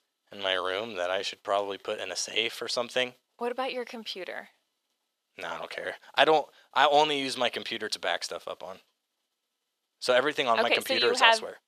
in my room that I should probably put in a safe or something. What about your computer? No, nah, I don't okay. care. I don't. I only use my computer to back stuff up on. So everything on okay, my computer so you is have, elsewhere.